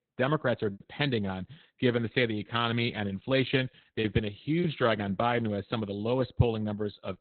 Democrats are depending on given the state of the economy and inflation, they've been a huge drag on Biden who has some of the lowest polling numbers of